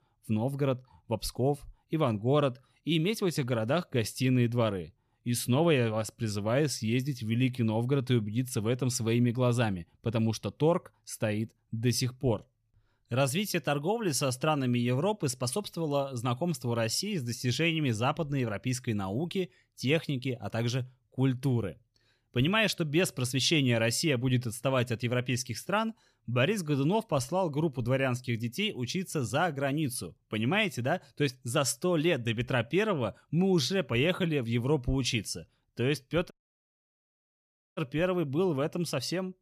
в Новгород, в Обсков, Ивангород и иметь в этих городах гостиные и дворы. И снова я вас призываю съездить в Великий Новгород и убедиться в этом своими глазами, потому что торг стоит до сих пор. Развитие торговли со странами Европы способствовало знакомству России с достижениями западноевропейской науки, техники, а также культуры. Понимая, что без просвещения Россия будет отставать от европейских стран, Борис Годунов послал группу дворянских детей учиться за границу. Понимаете, да? То есть за сто лет до Петра Первого мы уже поехали в Европу учиться. То есть Петр Первый был в этом совсем